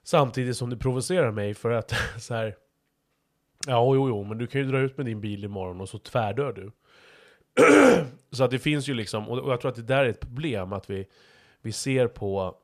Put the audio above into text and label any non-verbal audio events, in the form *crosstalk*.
Samtidigt som du provocerar mig för att så här. Ja jo, jo jo, men du kan ju dra ut med din bil imorgon och så tvärdör du. *laughs* så att det finns ju liksom, och jag tror att det där är ett problem, att vi, vi ser på